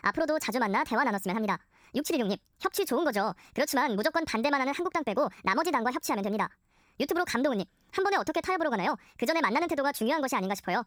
앞으로도 자주 만나 대화 나눴으면 합니다. 6 7 1 6님 협치 좋은 거죠. 그렇지만 무조건 반대만 하는 한국당 빼고 나머지 당과 협치하면 됩니다. 유튜브로 감동은님 한 번에 어떻게 타협으로 가나요? 그 전에 만나는 태도가 중요한 것이 아닌가 싶어요.